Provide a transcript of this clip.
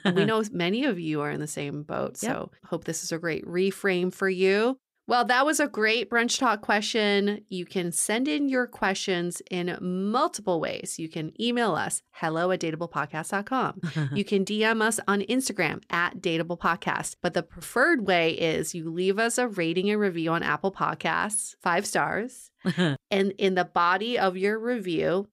we know many of you are in the same boat so yeah. hope this is a great reframe for you well that was a great brunch talk question you can send in your questions in multiple ways you can email us hello at datablepodcast.com you can dm us on instagram at datablepodcast but the preferred way is you leave us a rating and review on apple podcasts five stars and in the body of your review,